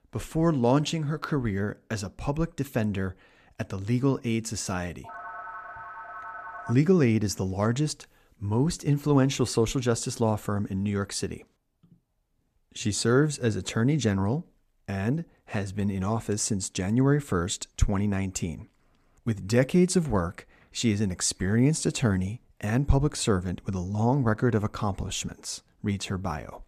before launching her career as a public defender at the Legal Aid Society. Legal Aid is the largest, most influential social justice law firm in New York City. She serves as Attorney General and has been in office since january 1 2019 with decades of work she is an experienced attorney and public servant with a long record of accomplishments reads her bio